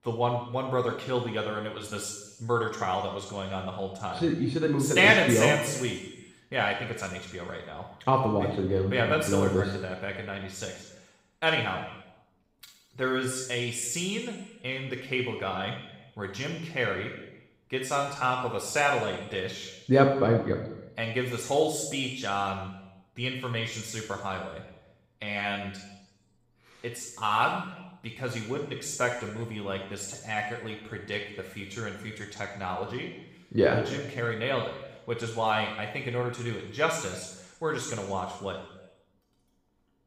the one one brother killed the other and it was this murder trial that was going on the whole time so you said moved the movie stan and sam sweet yeah, I think it's on HBO right now. I'll have to watch okay. it again. But yeah, I'll Ben Stiller directed this. that back in '96. Anyhow, there is a scene in The Cable Guy where Jim Carrey gets on top of a satellite dish. Yep, I, yep. And gives this whole speech on the information superhighway. And it's odd because you wouldn't expect a movie like this to accurately predict the future and future technology. Yeah. But Jim Carrey nailed it. Which is why I think in order to do it justice, we're just gonna watch what